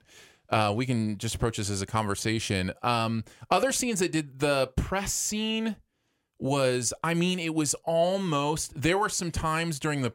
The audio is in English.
Uh, we can just approach this as a conversation. Um, other scenes that did the press scene was. I mean, it was almost. There were some times during the